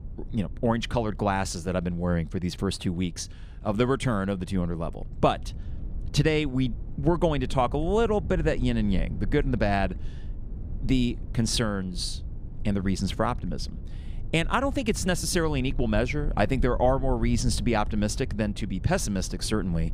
you know orange colored glasses that I've been wearing for these first two weeks of the return of the 200 level. But today we we're going to talk a little bit of that yin and yang, the good and the bad, the concerns and the reasons for optimism. And I don't think it's necessarily an equal measure. I think there are more reasons to be optimistic than to be pessimistic, certainly,